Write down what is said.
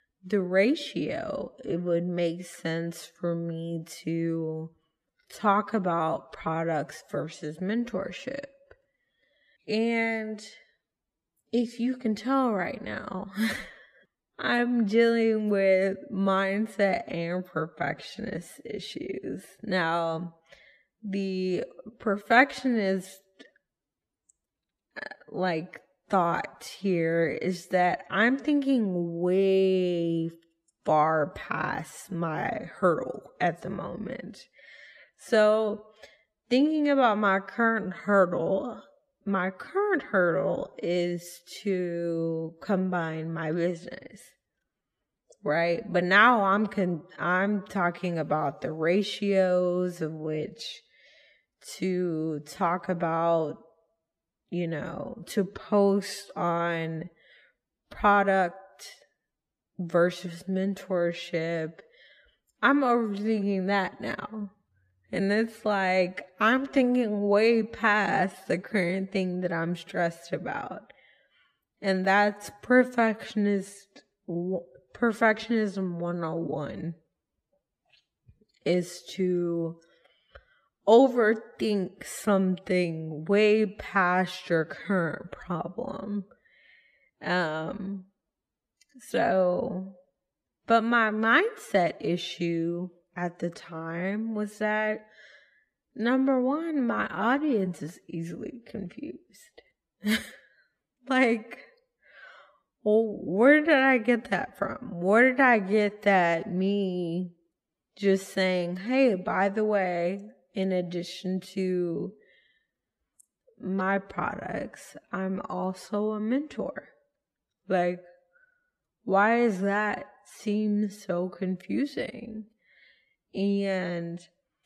the ratio it would make sense for me to talk about products versus mentorship and if you can tell right now i'm dealing with mindset and perfectionist issues now the perfectionist like thought here is that i'm thinking way far past my hurdle at the moment so thinking about my current hurdle my current hurdle is to combine my business right but now i'm con- i'm talking about the ratios of which to talk about you know to post on product versus mentorship i'm overthinking that now and it's like i'm thinking way past the current thing that i'm stressed about and that's perfectionist perfectionism 101 is to overthink something way past your current problem um so but my mindset issue at the time was that, number one, my audience is easily confused. like, well, where did I get that from? Where did I get that? Me just saying, hey, by the way, in addition to my products, I'm also a mentor. Like, why does that seem so confusing? And